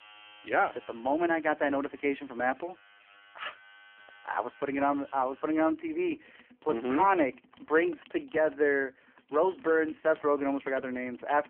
Yeah. That the moment I got that notification from Apple, I was putting it on. I was putting it on TV. Platonic mm-hmm. brings together rose burns seth rogen almost forgot their names